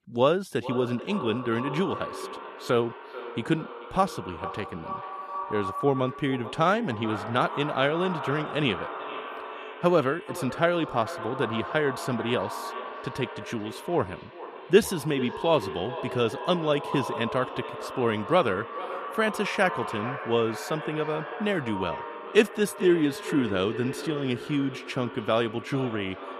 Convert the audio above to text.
was that he was in England during the jewel heist, so he couldn't possibly have taken them. There is a four month period of time and he was not in Ireland during any of it. However, it's entirely possible that he hired somebody else to take the jewels for him. This is maybe plausible because, unlike his Antarctic exploring brother, Francis Shackleton was something of a ne'er do well. If this theory is true, though, then stealing a huge chunk of valuable jewelry